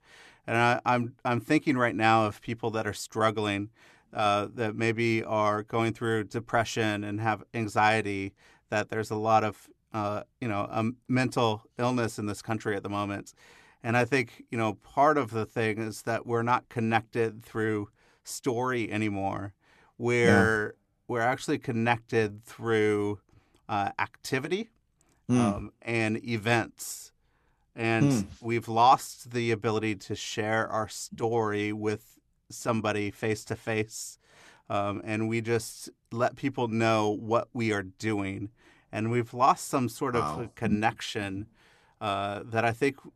and I, I'm I'm thinking right now of people that are struggling, uh, that maybe are going through depression and have anxiety. That there's a lot of uh, you know, a m- mental illness in this country at the moment, and I think you know part of the thing is that we're not connected through story anymore. Where yeah. we're actually connected through uh, activity mm. um, and events, and mm. we've lost the ability to share our story with somebody face to face, and we just let people know what we are doing. And we've lost some sort wow. of connection uh, that I think